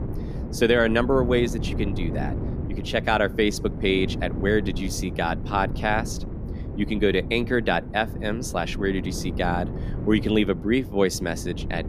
So there are a number of ways that you can do that. You can check out our Facebook page at Where Did You See God Podcast. You can go to anchor.fm slash where did you see God, or you can leave a brief voice message at